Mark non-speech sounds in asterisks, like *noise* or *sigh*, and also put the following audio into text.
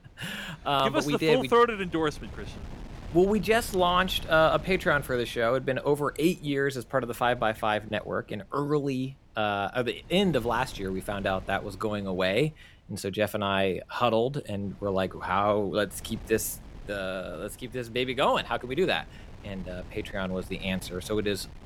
*laughs* uh, Give us a full-throated d- endorsement, Christian. Well, we just launched uh, a Patreon for the show. It had been over eight years as part of the Five by Five Network, and early uh, at the end of last year, we found out that was going away. And so Jeff and I huddled and were like, "How let's keep this the uh, let's keep this baby going? How can we do that?" And uh, Patreon was the answer. So it is